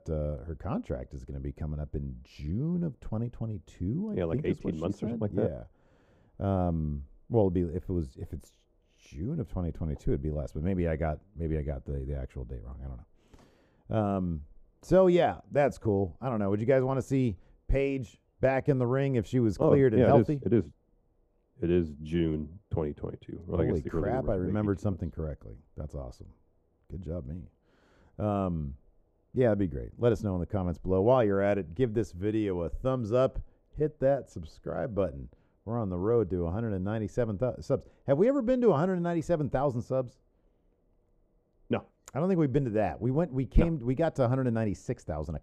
uh, her contract is going to be coming up in June of 2022. I yeah, think like eighteen months or something like yeah. That. Um, well, it'd be if it was if it's June of 2022, it'd be less. But maybe I got maybe I got the, the actual date wrong. I don't know. Um, so yeah, that's cool. I don't know. Would you guys want to see Paige? Back in the ring, if she was cleared oh, yeah, and healthy, it is it is, it is June twenty twenty two. Holy I crap! I remembered something months. correctly. That's awesome. Good job, me. Um, yeah, that'd be great. Let us know in the comments below. While you're at it, give this video a thumbs up. Hit that subscribe button. We're on the road to 197,000 subs. Have we ever been to one hundred and ninety seven thousand subs? No, I don't think we've been to that. We went, we came, no. we got to one hundred and ninety six thousand a